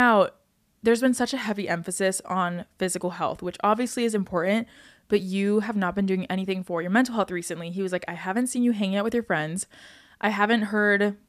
out there's been such a heavy emphasis on physical health which obviously is important but you have not been doing anything for your mental health recently he was like i haven't seen you hanging out with your friends i haven't heard